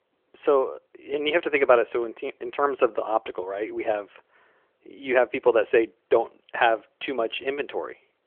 so, and you have to think about it. So, in t- in terms of the optical, right, we have, you have people that say don't have too much inventory,